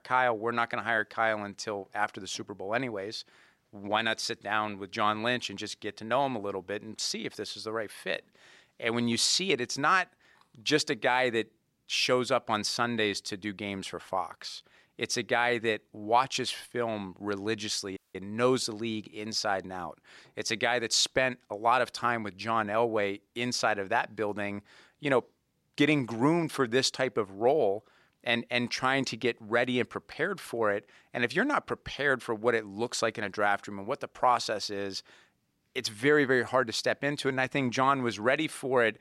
kyle we're not going to hire kyle until after the super bowl anyways why not sit down with john lynch and just get to know him a little bit and see if this is the right fit and when you see it, it's not just a guy that shows up on Sundays to do games for Fox. It's a guy that watches film religiously and knows the league inside and out. It's a guy that spent a lot of time with John Elway inside of that building, you know, getting groomed for this type of role and, and trying to get ready and prepared for it. And if you're not prepared for what it looks like in a draft room and what the process is, it's very, very hard to step into it. And I think John was ready for it